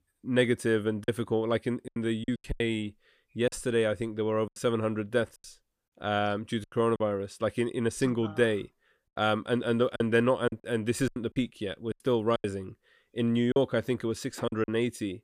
negative and difficult like in in the UK yesterday i think there were over 700 deaths um due to coronavirus like in in a single uh-huh. day um and and and they're not and, and this isn't the peak yet we're still rising in new york i think it was 680